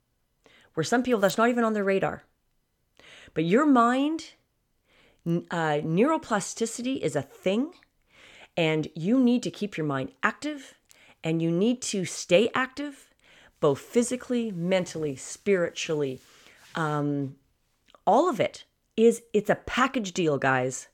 Where some people that's not even on their radar but your mind uh, neuroplasticity is a thing and you need to keep your mind active and you need to stay active both physically mentally spiritually um, all of it is it's a package deal guys